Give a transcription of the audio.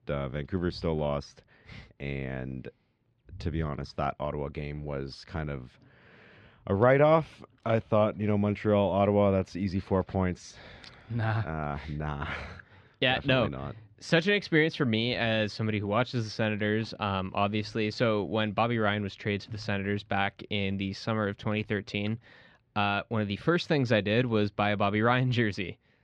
uh, vancouver's still lost and to be honest that ottawa game was kind of a write-off i thought you know montreal ottawa that's easy four points nah uh, nah yeah no not such an experience for me as somebody who watches the senators um, obviously so when bobby ryan was traded to the senators back in the summer of 2013 uh, one of the first things i did was buy a bobby ryan jersey